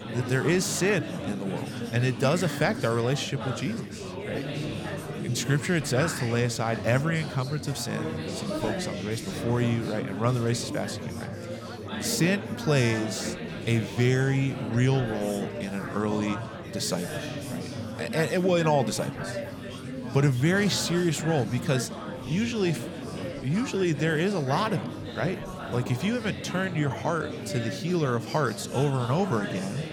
that there is sin in the world. And it does affect our relationship with Jesus. Right. In scripture it says to lay aside every encumbrance of sin, so to focus on the race before you, right? And run the race as fast as you can. Right. Sin plays a very real role in an early disciple. Right, and, and well, in all disciples, but a very serious role because usually, usually there is a lot of it, right? Like if you haven't turned your heart to the healer of hearts over and over again,